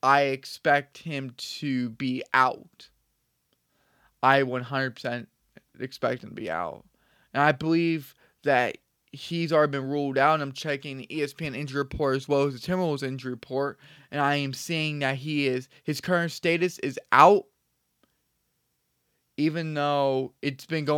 I expect him to be out. I 100% expect him to be out. And I believe that. He's already been ruled out. I'm checking the ESPN injury report as well as the Timberwolves injury report, and I am seeing that he is his current status is out, even though it's been